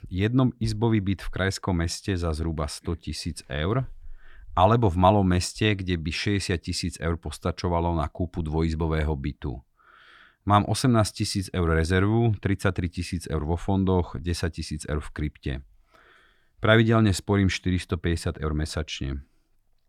Jednom izbový byt v krajskom meste za zhruba 100 tisíc eur, alebo v malom meste, kde by 60 tisíc eur postačovalo na kúpu dvojizbového bytu. Mám 18 tisíc eur rezervu, 33 tisíc eur vo fondoch, 10 tisíc eur v krypte. Pravidelne sporím 450 eur mesačne.